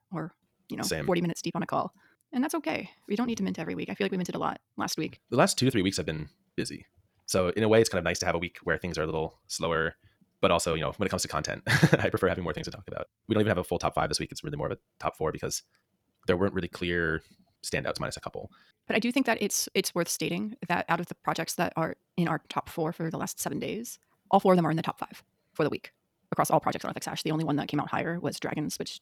or. You know, Same. 40 minutes deep on a call. And that's okay. We don't need to mint every week. I feel like we minted a lot last week. The last two to three weeks have been busy. So, in a way, it's kind of nice to have a week where things are a little slower. But also, you know, when it comes to content, I prefer having more things to talk about. We don't even have a full top five this week. It's really more of a top four because there weren't really clear standouts minus a couple. But I do think that it's it's worth stating that out of the projects that are in our top four for the last seven days, all four of them are in the top five for the week across all projects on Ethics The only one that came out higher was Dragons, which